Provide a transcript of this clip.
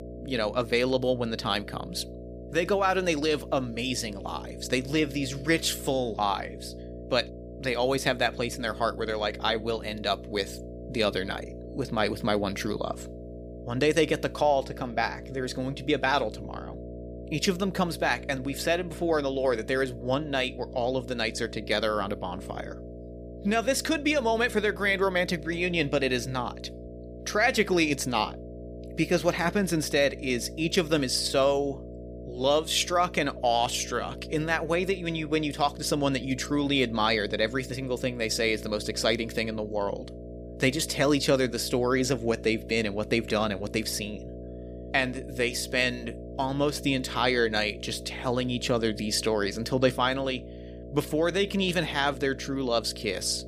you know available when the time comes they go out and they live amazing lives they live these rich full lives but they always have that place in their heart where they're like i will end up with the other knight with my with my one true love one day they get the call to come back there's going to be a battle tomorrow each of them comes back and we've said it before in the lore that there is one night where all of the knights are together around a bonfire now this could be a moment for their grand romantic reunion but it is not Tragically, it's not, because what happens instead is each of them is so love struck and awestruck in that way that when you when you talk to someone that you truly admire, that every single thing they say is the most exciting thing in the world. They just tell each other the stories of what they've been and what they've done and what they've seen, and they spend almost the entire night just telling each other these stories until they finally, before they can even have their true love's kiss,